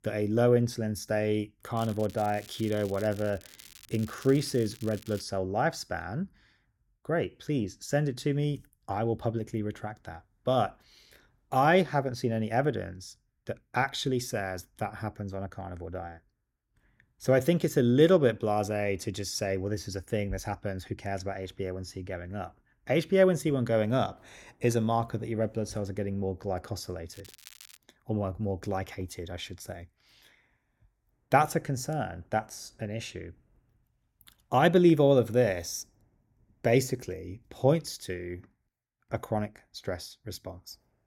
that a low insulin state, carnivore diet, keto, whatever, increases red blood cell lifespan, great, please send it to me. I will publicly retract that. But I haven't seen any evidence that actually says that happens on a carnivore diet. So I think it's a little bit blase to just say, well, this is a thing that happens. Who cares about HbA1c going up? HbA1c when going up is a marker that your red blood cells are getting more glycosylated or more, more glycated, I should say. That's a concern. That's an issue. I believe all of this basically points to a chronic stress response.